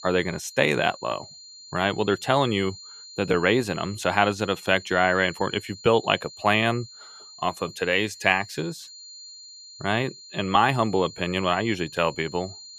are they going to stay that low, right? Well, they're telling you, that they're raising them. So how does it affect your IRA and if you've built like a plan off of today's taxes, right? In my humble opinion, what I usually tell people,